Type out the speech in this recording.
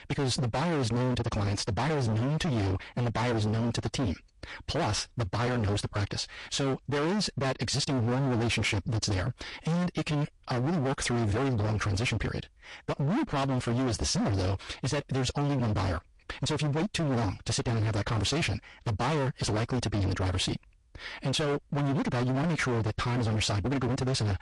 because the buyer is known to the clients, the buyer is known to you, and the buyer is known to the team. Plus, the buyer knows the practice. So there is that existing warm relationship that's there, and it can uh, really work through a very long transition period. The real problem for you as the seller, though, is that there's only one buyer. And so if you wait too long to sit down and have that conversation, the buyer is likely to be in the driver's seat. And so when you look at that, you want to make sure that time is on your side. We're going to go into this in a